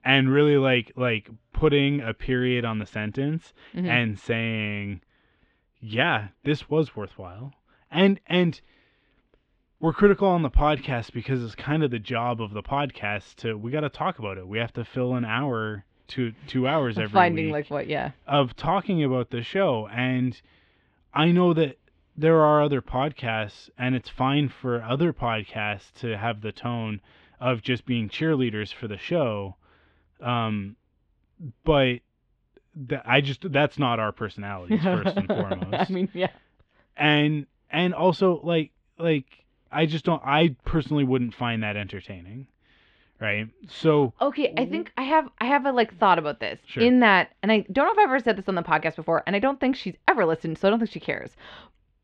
and really like like putting a period on the sentence mm-hmm. and saying, "Yeah, this was worthwhile." And and we're critical on the podcast because it's kind of the job of the podcast to we got to talk about it. We have to fill an hour to two hours every finding week like what yeah of talking about the show. And I know that there are other podcasts, and it's fine for other podcasts to have the tone. Of just being cheerleaders for the show. Um, but th- I just, that's not our personalities, first and foremost. I mean, yeah. And, and also, like, like, I just don't, I personally wouldn't find that entertaining. Right. So, okay. I think I have, I have a like thought about this sure. in that, and I don't know if I've ever said this on the podcast before, and I don't think she's ever listened, so I don't think she cares.